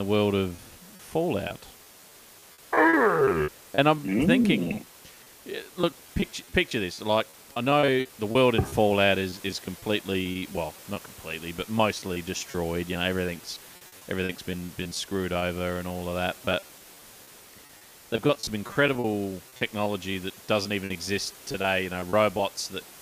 world of Fallout. And I'm thinking, look, picture, picture this, like. I know the world in Fallout is, is completely, well, not completely, but mostly destroyed, you know, everything's everything's been been screwed over and all of that, but they've got some incredible technology that doesn't even exist today, you know, robots that,